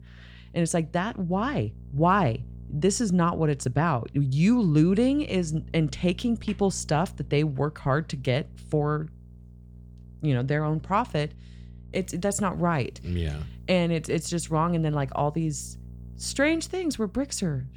And it's like that. Why? Why? This is not what it's about. You looting is and taking people's stuff that they work hard to get for you know their own profit. It's that's not right. Yeah. And it's it's just wrong. And then like all these. Strange things where bricks are